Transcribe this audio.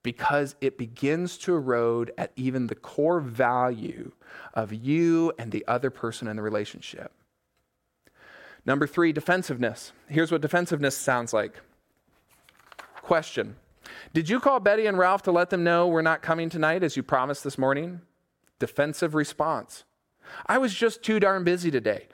Because it begins to erode at even the core value of you and the other person in the relationship. Number three, defensiveness. Here's what defensiveness sounds like. Question Did you call Betty and Ralph to let them know we're not coming tonight as you promised this morning? Defensive response i was just too darn busy today